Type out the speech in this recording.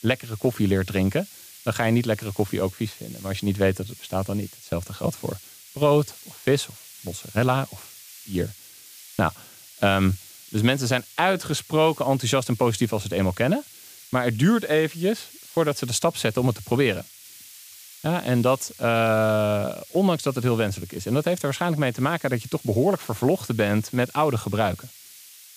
lekkere koffie leert drinken, dan ga je niet lekkere koffie ook vies vinden. Maar als je niet weet dat het bestaat, dan niet. Hetzelfde geldt voor brood of vis of mozzarella of bier. Nou, um, dus mensen zijn uitgesproken enthousiast en positief als ze het eenmaal kennen. Maar het duurt eventjes voordat ze de stap zetten om het te proberen. Ja, en dat uh, ondanks dat het heel wenselijk is. En dat heeft er waarschijnlijk mee te maken dat je toch behoorlijk vervlochten bent met oude gebruiken.